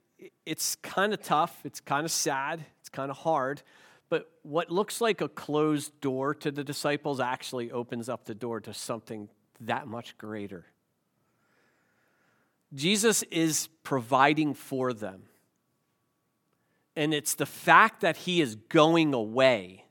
it's kind of tough. It's kind of sad. It's kind of hard. But what looks like a closed door to the disciples actually opens up the door to something that much greater. Jesus is providing for them. And it's the fact that he is going away